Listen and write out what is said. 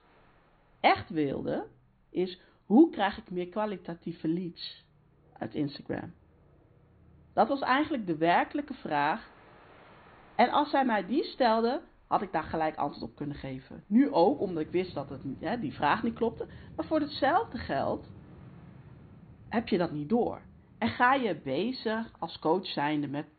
echt wilde, is hoe krijg ik meer kwalitatieve leads uit Instagram? Dat was eigenlijk de werkelijke vraag. En als zij mij die stelde... Had ik daar gelijk antwoord op kunnen geven? Nu ook, omdat ik wist dat het, hè, die vraag niet klopte. Maar voor hetzelfde geld heb je dat niet door. En ga je bezig als coach zijnde met